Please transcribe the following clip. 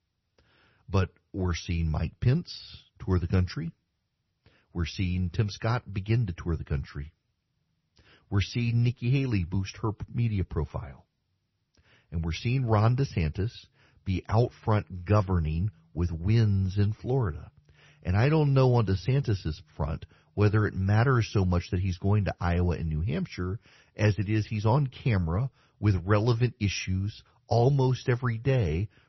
But we're seeing Mike Pence tour the country. We're seeing Tim Scott begin to tour the country. We're seeing Nikki Haley boost her media profile. And we're seeing Ron DeSantis be out front governing with wins in Florida. And I don't know on DeSantis' front. Whether it matters so much that he's going to Iowa and New Hampshire as it is he's on camera with relevant issues almost every day,